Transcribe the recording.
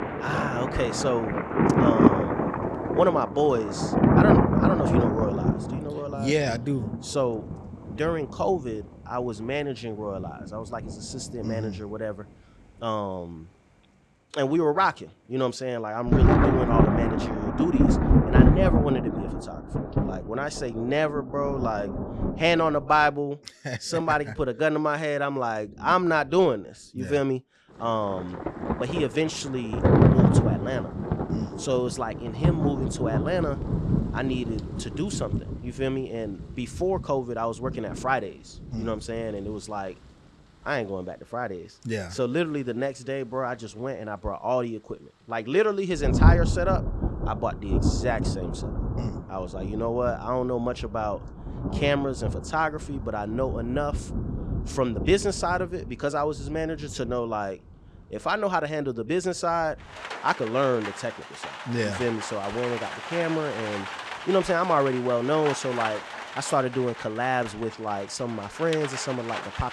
Ah, okay. So um one of my boys, I don't I don't know if you know Royal Eyes. Do you know Royal Eyes? Yeah, I do. So during COVID, I was managing Royal Eyes. I was like his assistant manager, mm-hmm. whatever. Um, and we were rocking. You know what I'm saying? Like, I'm really doing all the managerial duties. And I never wanted to be a photographer. Like, when I say never, bro, like, hand on the Bible, somebody put a gun in my head. I'm like, I'm not doing this. You yeah. feel me? Um, but he eventually moved to Atlanta. Mm. So it was like, in him moving to Atlanta, I needed to do something. You feel me? And before COVID, I was working at Fridays. Mm-hmm. You know what I'm saying? And it was like, I ain't going back to Fridays. Yeah. So literally the next day, bro, I just went and I brought all the equipment. Like literally his entire setup, I bought the exact same setup. Mm. I was like, you know what? I don't know much about cameras and photography, but I know enough from the business side of it because I was his manager to know like, if I know how to handle the business side, I could learn the technical side. Yeah. You feel me? So I went and got the camera and you know what i'm saying i'm already well known so like i started doing collabs with like some of my friends and some of like the